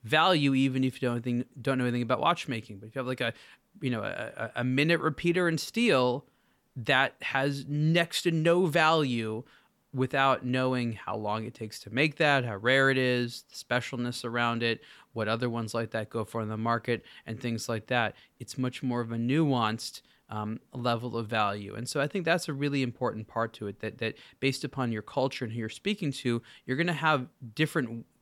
value, even if you don't think, don't know anything about watchmaking. But if you have like a, you know, a, a minute repeater in steel, that has next to no value, without knowing how long it takes to make that, how rare it is, the specialness around it, what other ones like that go for in the market, and things like that. It's much more of a nuanced. Um, level of value. And so I think that's a really important part to it that, that based upon your culture and who you're speaking to, you're going to have different